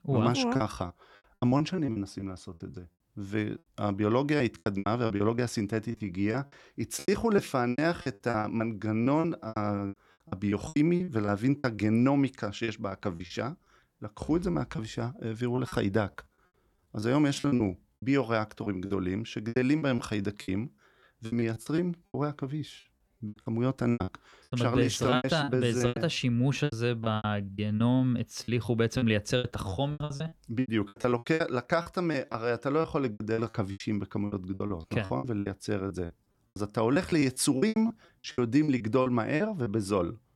wow. ממש wow. ככה. המון שנים מנסים לעשות את זה. והביולוגיה התקדמה והביולוגיה הסינתטית הגיעה, הצליחו לפענח את המנגנון הביוכימי ולהבין את הגנומיקה שיש בעכבישה, לקחו את זה מהעכבישה, העבירו לחיידק. אז היום יש לנו ביו-ריאקטורים גדולים שגדלים בהם חיידקים ומייצרים קורי עכביש. בכמויות ענק. זאת אומרת בעזרת, בעזרת השימוש הזה בגנום הצליחו בעצם לייצר את החומר הזה? בדיוק, אתה לוקר, לקחת, מ, הרי אתה לא יכול לגדל רכבישים בכמויות גדולות, כן. נכון? ולייצר את זה. אז אתה הולך ליצורים שיודעים לגדול מהר ובזול.